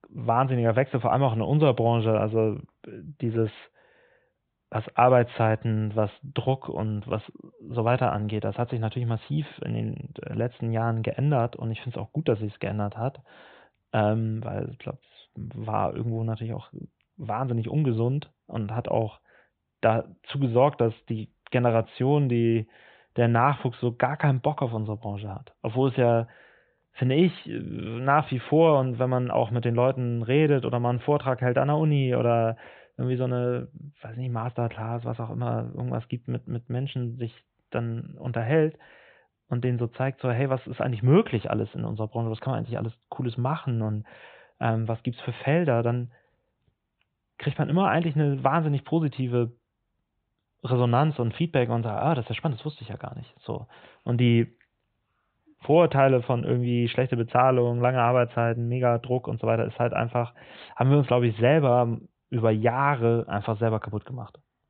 wahnsinniger Wechsel, vor allem auch in unserer Branche. Also dieses was Arbeitszeiten, was Druck und was so weiter angeht, das hat sich natürlich massiv in den letzten Jahren geändert und ich finde es auch gut, dass sich es geändert hat. Ähm, weil ich glaube, es war irgendwo natürlich auch wahnsinnig ungesund und hat auch dazu gesorgt, dass die Generation, die der Nachwuchs so gar keinen Bock auf unsere Branche hat. Obwohl es ja, finde ich, nach wie vor und wenn man auch mit den Leuten redet oder man einen Vortrag hält an der Uni oder irgendwie so eine, weiß nicht, Masterclass, was auch immer, irgendwas gibt, mit, mit Menschen sich dann unterhält und denen so zeigt, so, hey, was ist eigentlich möglich alles in unserer Branche? Was kann man eigentlich alles Cooles machen? Und ähm, was gibt es für Felder? Dann kriegt man immer eigentlich eine wahnsinnig positive Resonanz und Feedback und sagt, ah, das ist ja spannend, das wusste ich ja gar nicht. So. Und die Vorurteile von irgendwie schlechte Bezahlung, lange Arbeitszeiten, mega Druck und so weiter ist halt einfach, haben wir uns, glaube ich, selber über Jahre einfach selber kaputt gemacht.